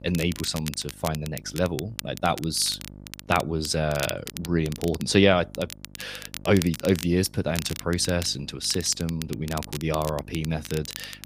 enable someone to find the next level like that was that was uh really important. So yeah, i, I over over the years, put that into a process, into a system that we now call the RRP method,